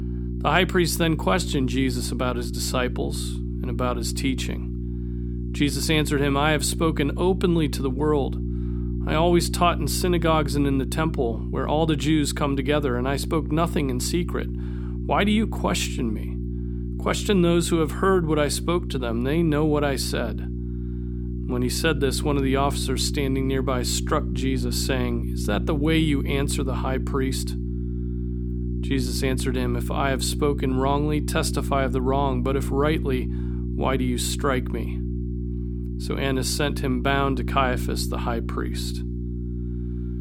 The high priest then questioned Jesus about his disciples and about his teaching. Jesus answered him, I have spoken openly to the world. I always taught in synagogues and in the temple, where all the Jews come together, and I spoke nothing in secret. Why do you question me? Question those who have heard what I spoke to them, they know what I said. When he said this one of the officers standing nearby struck Jesus, saying, Is that the way you answer the high priest? Jesus answered him, If I have spoken wrongly, testify of the wrong, but if rightly, why do you strike me? So Annas sent him bound to Caiaphas the high priest.